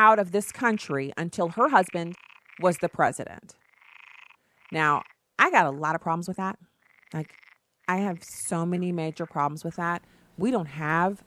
of this country until her husband was the president. Now, I got a lot of problems with that. Like, I have so many major problems with that. We don't have.